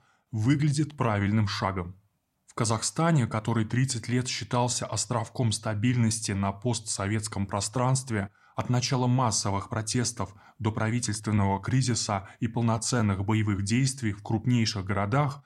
выглядит правильным шагом. В Казахстане, который 30 лет считался островком стабильности на постсоветском пространстве, от начала массовых протестов до правительственного кризиса и полноценных боевых действий в крупнейших городах